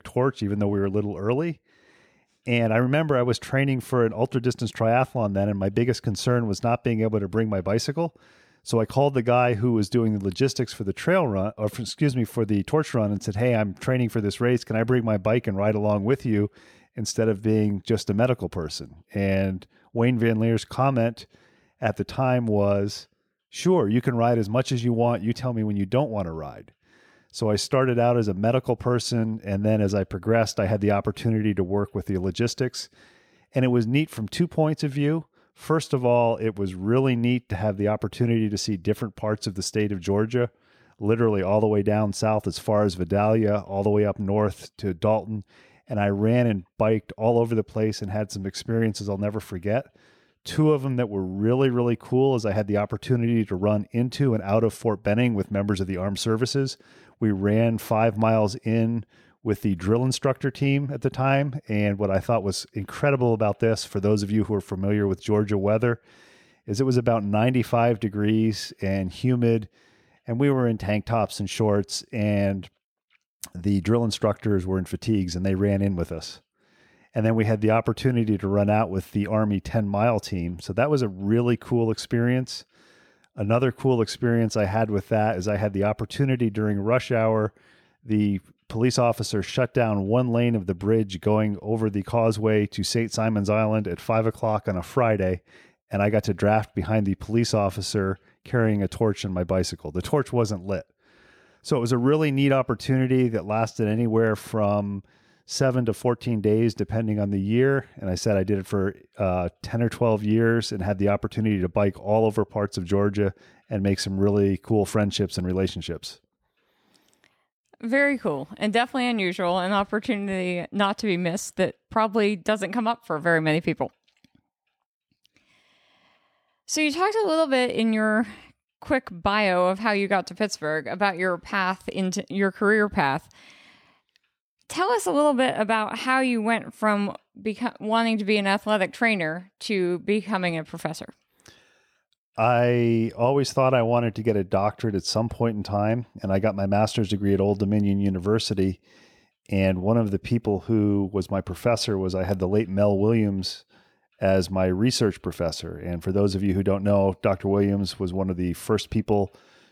torch, even though we were a little early. And I remember I was training for an ultra distance triathlon then and my biggest concern was not being able to bring my bicycle. So I called the guy who was doing the logistics for the trail run or for, excuse me for the torch run and said, "Hey, I'm training for this race. Can I bring my bike and ride along with you instead of being just a medical person?" And Wayne Van Leer's comment at the time was, "Sure, you can ride as much as you want. You tell me when you don't want to ride." So, I started out as a medical person, and then as I progressed, I had the opportunity to work with the logistics. And it was neat from two points of view. First of all, it was really neat to have the opportunity to see different parts of the state of Georgia, literally all the way down south as far as Vidalia, all the way up north to Dalton. And I ran and biked all over the place and had some experiences I'll never forget. Two of them that were really, really cool is I had the opportunity to run into and out of Fort Benning with members of the armed services. We ran five miles in with the drill instructor team at the time. And what I thought was incredible about this, for those of you who are familiar with Georgia weather, is it was about 95 degrees and humid. And we were in tank tops and shorts. And the drill instructors were in fatigues and they ran in with us. And then we had the opportunity to run out with the Army 10 mile team. So that was a really cool experience. Another cool experience I had with that is I had the opportunity during rush hour. The police officer shut down one lane of the bridge going over the causeway to St. Simon's Island at five o'clock on a Friday. And I got to draft behind the police officer carrying a torch in my bicycle. The torch wasn't lit. So it was a really neat opportunity that lasted anywhere from. Seven to 14 days, depending on the year. And I said I did it for uh, 10 or 12 years and had the opportunity to bike all over parts of Georgia and make some really cool friendships and relationships. Very cool and definitely unusual, an opportunity not to be missed that probably doesn't come up for very many people. So, you talked a little bit in your quick bio of how you got to Pittsburgh about your path into your career path. Tell us a little bit about how you went from beco- wanting to be an athletic trainer to becoming a professor. I always thought I wanted to get a doctorate at some point in time, and I got my master's degree at Old Dominion University. And one of the people who was my professor was I had the late Mel Williams as my research professor. And for those of you who don't know, Dr. Williams was one of the first people